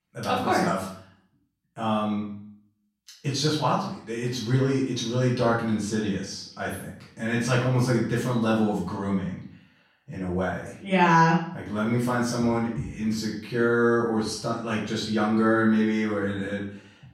about this stuff um it's just wild to me it's really it's really dark and insidious i think and it's like almost like a different level of grooming in a way yeah like let me find someone insecure or stu- like just younger and maybe or